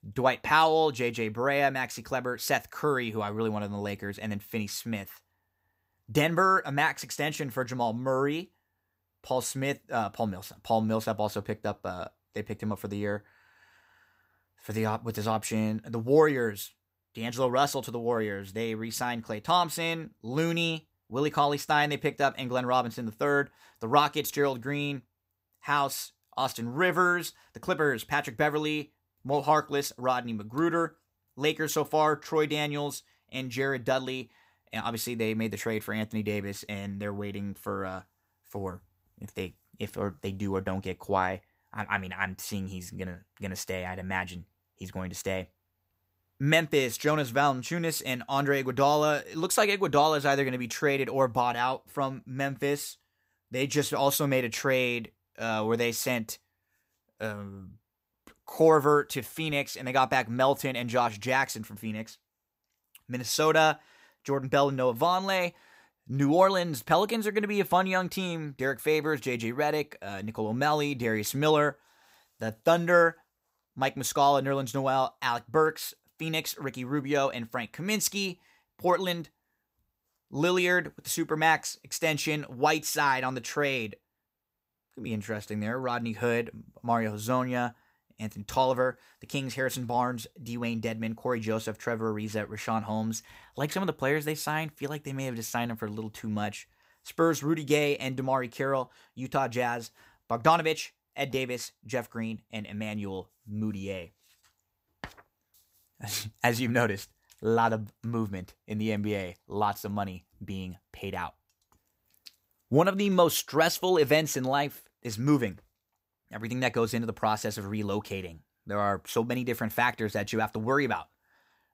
Dwight Powell, J.J. Brea, Maxi Kleber, Seth Curry, who I really wanted in the Lakers, and then Finney Smith. Denver, a max extension for Jamal Murray. Paul Smith, uh, Paul Milsap. Paul Milsup also picked up uh, they picked him up for the year for the uh, with his option. The Warriors, D'Angelo Russell to the Warriors. They re-signed Klay Thompson, Looney, Willie cauley Stein, they picked up, and Glenn Robinson the third. The Rockets, Gerald Green, House, Austin Rivers. The Clippers, Patrick Beverly, Mo Harkless, Rodney Magruder. Lakers so far, Troy Daniels, and Jared Dudley. And Obviously, they made the trade for Anthony Davis, and they're waiting for uh for if they if or they do or don't get Kawhi. I, I mean, I'm seeing he's gonna gonna stay. I'd imagine he's going to stay. Memphis, Jonas Valanciunas, and Andre Iguodala. It looks like Iguodala is either going to be traded or bought out from Memphis. They just also made a trade uh, where they sent um uh, Corver to Phoenix, and they got back Melton and Josh Jackson from Phoenix. Minnesota. Jordan Bell and Noah Vonleh. New Orleans Pelicans are going to be a fun young team. Derek Favors, J.J. Reddick, uh, Nicole O'Malley, Darius Miller. The Thunder, Mike Muscala, New Orleans Noel, Alec Burks. Phoenix, Ricky Rubio and Frank Kaminsky. Portland, Lillard with the super max extension. Whiteside on the trade. Could be interesting there. Rodney Hood, Mario Hezonja. Anthony Tolliver, the Kings, Harrison Barnes Dwayne Deadman, Corey Joseph, Trevor Ariza Rashawn Holmes, like some of the players They signed, feel like they may have just signed them for a little too much Spurs, Rudy Gay and Damari Carroll, Utah Jazz Bogdanovich, Ed Davis, Jeff Green And Emmanuel Mudiay. As you've noticed, a lot of movement In the NBA, lots of money Being paid out One of the most stressful events In life is moving Everything that goes into the process of relocating. There are so many different factors that you have to worry about.